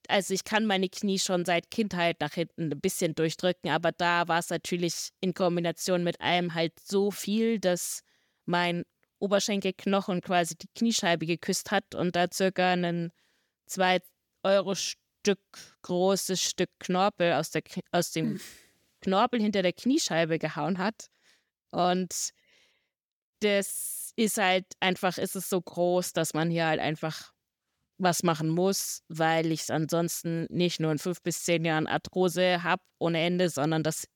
also ich kann meine Knie schon seit Kindheit nach hinten ein bisschen durchdrücken, aber da war es natürlich in Kombination mit allem halt so viel, dass mein Oberschenkelknochen quasi die Kniescheibe geküsst hat und da circa ein 2-Euro-Stück großes Stück Knorpel aus aus dem Mhm. Knorpel hinter der Kniescheibe gehauen hat. Und das ist halt einfach, ist es so groß, dass man hier halt einfach was machen muss, weil ich es ansonsten nicht nur in fünf bis zehn Jahren Arthrose habe ohne Ende, sondern dass